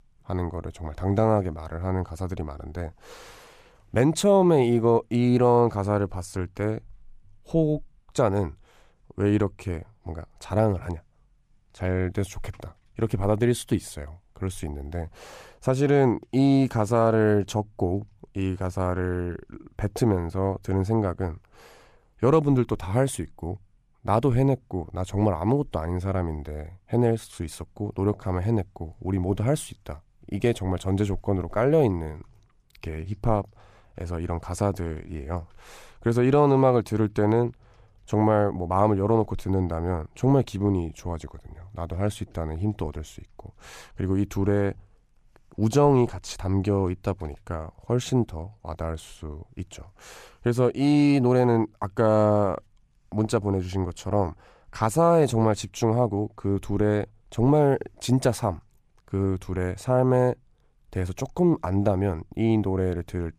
하는 거를 정말 당당하게 말을 하는 가사들이 많은데 맨 처음에 이거 이런 가사를 봤을 때 호흡자는 왜 이렇게 뭔가 자랑을 하냐 잘 돼서 좋겠다. 이렇게 받아들일 수도 있어요 그럴 수 있는데 사실은 이 가사를 적고 이 가사를 뱉으면서 드는 생각은 여러분들도 다할수 있고 나도 해냈고 나 정말 아무것도 아닌 사람인데 해낼 수 있었고 노력하면 해냈고 우리 모두 할수 있다 이게 정말 전제 조건으로 깔려있는 힙합에서 이런 가사들이에요 그래서 이런 음악을 들을 때는 정말 뭐 마음을 열어놓고 듣는다면 정말 기분이 좋아지거든요. 나도 할수 있다는 힘도 얻을 수 있고 그리고 이 둘의 우정이 같이 담겨 있다 보니까 훨씬 더 와닿을 수 있죠. 그래서 이 노래는 아까 문자 보내주신 것처럼 가사에 정말 집중하고 그 둘의 정말 진짜 삶그 둘의 삶에 대해서 조금 안다면 이 노래를 들을